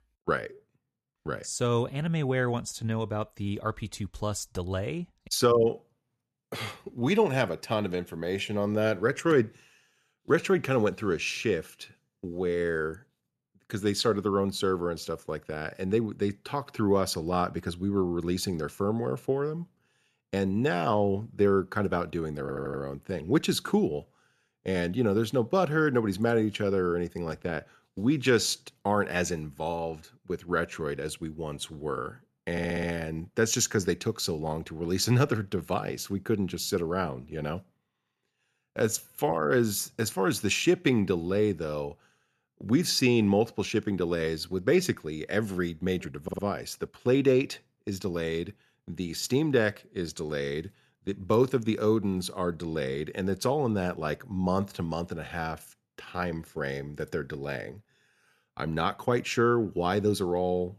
Right, right. So AnimeWare wants to know about the RP2 plus delay. So we don't have a ton of information on that. Retroid, Retroid kind of went through a shift where because they started their own server and stuff like that, and they they talked through us a lot because we were releasing their firmware for them, and now they're kind of out doing their own thing, which is cool. And you know, there's no butthurt. Nobody's mad at each other or anything like that. We just aren't as involved with retroid as we once were, and that's just because they took so long to release another device. We couldn't just sit around, you know. As far as as far as the shipping delay though, we've seen multiple shipping delays with basically every major device. The Playdate is delayed. The Steam Deck is delayed. Both of the Odins are delayed, and it's all in that like month to month and a half time frame that they're delaying. I'm not quite sure why those are all